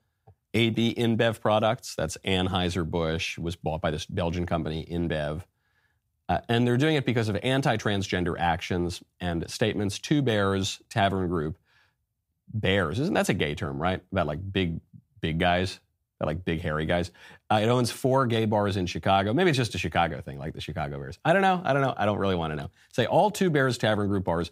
ab inbev products that's anheuser-busch was bought by this belgian company inbev uh, and they're doing it because of anti-transgender actions and statements to bears tavern group bears isn't that a gay term right about like big big guys they like big, hairy guys. Uh, it owns four gay bars in Chicago. Maybe it's just a Chicago thing, like the Chicago Bears. I don't know. I don't know. I don't really want to know. Say so, all two Bears Tavern Group bars